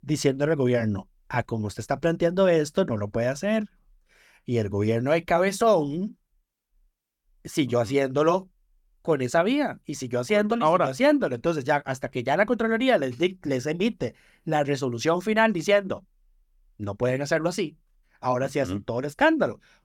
diciéndole al gobierno: A ah, como usted está planteando esto, no lo puede hacer. Y el gobierno de cabezón siguió haciéndolo con esa vía y siguió haciéndolo ahora haciéndolo. Entonces, ya, hasta que ya la Contraloría les, les emite la resolución final diciendo, no pueden hacerlo así. Ahora sí, es uh-huh. todo el escándalo.